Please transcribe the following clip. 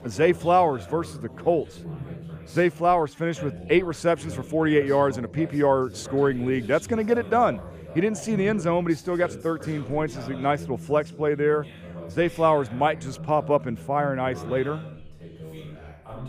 Zay Flowers versus the Colts. Zay Flowers finished with eight receptions for 48 yards in a PPR scoring league. That's going to get it done. He didn't see the end zone, but he still got you 13 points. It's a nice little flex play there. Zay Flowers might just pop up in fire and ice later.